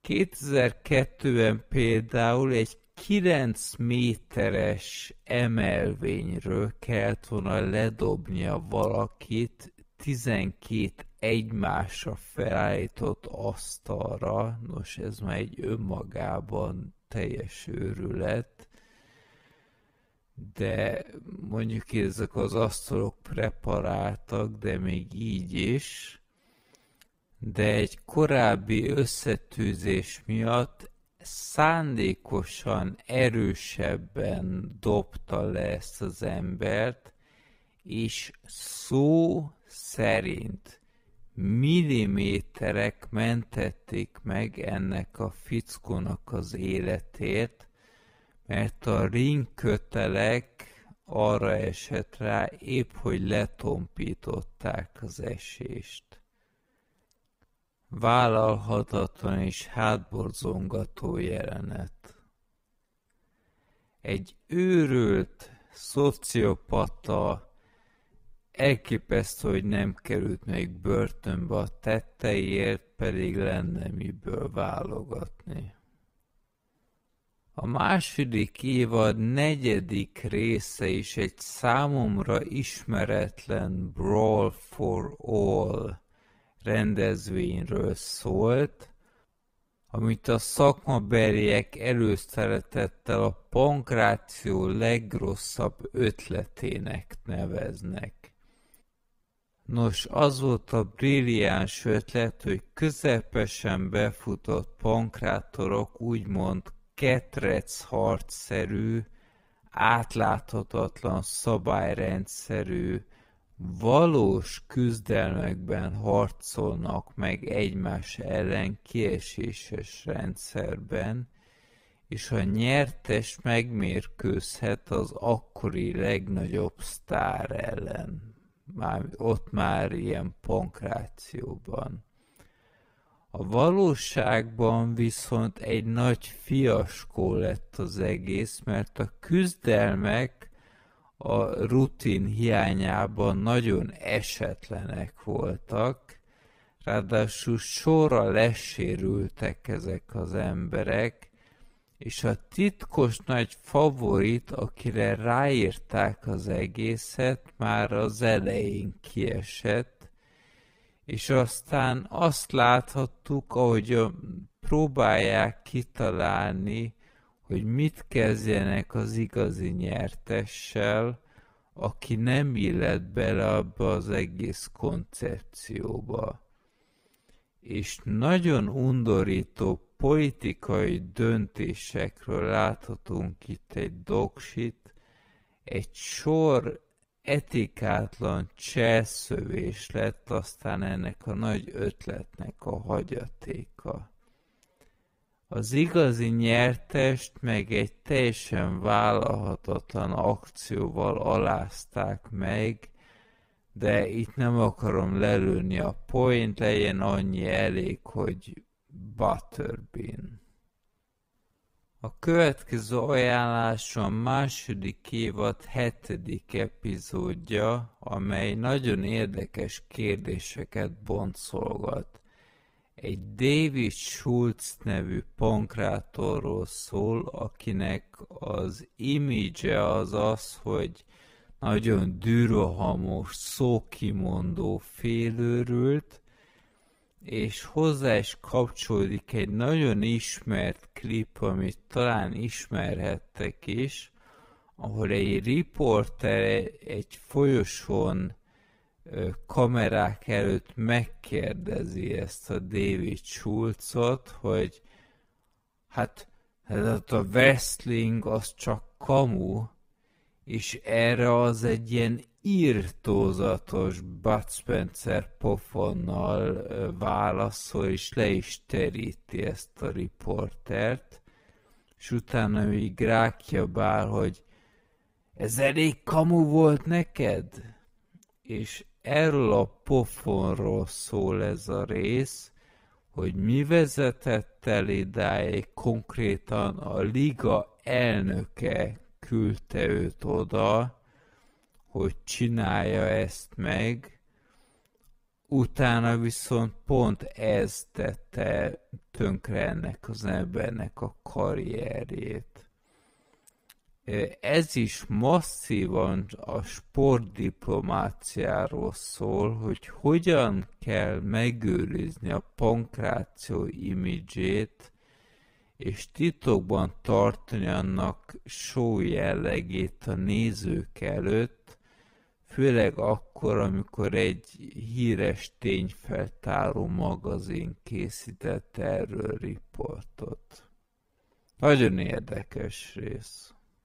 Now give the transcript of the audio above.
2002-ben például egy 9 méteres emelvényről kellett volna ledobnia valakit 12 egymásra felállított asztalra. Nos, ez már egy önmagában teljes őrület, de mondjuk ezek az asztalok preparáltak, de még így is. De egy korábbi összetűzés miatt szándékosan erősebben dobta le ezt az embert, és szó szerint. Milliméterek mentették meg ennek a fickónak az életét, mert a ringkötelek arra esett rá, épp hogy letompították az esést. Vállalhatatlan és hátborzongató jelenet. Egy őrült, szociopata, elképesztő, hogy nem került még börtönbe a tetteiért, pedig lenne miből válogatni. A második évad negyedik része is egy számomra ismeretlen Brawl for All rendezvényről szólt, amit a szakmabeliek előszeretettel a pankráció legrosszabb ötletének neveznek. Nos, az volt a brilliáns ötlet, hogy közepesen befutott pankrátorok úgymond ketreczharc harcszerű, átláthatatlan szabályrendszerű, valós küzdelmekben harcolnak meg egymás ellen kieséses rendszerben, és a nyertes megmérkőzhet az akkori legnagyobb sztár ellen. Már Ott már ilyen pankrációban. A valóságban viszont egy nagy fiaskó lett az egész, mert a küzdelmek a rutin hiányában nagyon esetlenek voltak, ráadásul sorra lesérültek ezek az emberek, és a titkos nagy favorit, akire ráírták az egészet, már az elején kiesett, és aztán azt láthattuk, ahogy próbálják kitalálni, hogy mit kezdjenek az igazi nyertessel, aki nem illet bele abba az egész koncepcióba. És nagyon undorító politikai döntésekről láthatunk itt egy doksit, egy sor etikátlan cselszövés lett aztán ennek a nagy ötletnek a hagyatéka. Az igazi nyertest meg egy teljesen vállalhatatlan akcióval alázták meg, de itt nem akarom lelőni a point, legyen annyi elég, hogy Butterbean. A következő ajánlás második évad hetedik epizódja, amely nagyon érdekes kérdéseket bontszolgat. Egy David Schultz nevű pankrátorról szól, akinek az image az az, hogy nagyon dűrohamos, szókimondó félőrült, és hozzá is kapcsolódik egy nagyon ismert klip, amit talán ismerhettek is, ahol egy riporter egy folyosón kamerák előtt megkérdezi ezt a David Schulzot, hogy hát ez hát a wrestling az csak kamu, és erre az egy ilyen írtózatos Bud Spencer pofonnal válaszol, és le is teríti ezt a riportert, és utána még rákjabál, hogy ez elég kamu volt neked? És erről a pofonról szól ez a rész, hogy mi vezetett el idáig, konkrétan a liga elnöke küldte őt oda, hogy csinálja ezt meg, utána viszont pont ez tette tönkre ennek az embernek a karrierjét. Ez is masszívan a sportdiplomáciáról szól, hogy hogyan kell megőrizni a pankráció imidzsét, és titokban tartani annak show jellegét a nézők előtt, főleg akkor, amikor egy híres tényfeltáró magazin készített erről a riportot. Nagyon érdekes rész.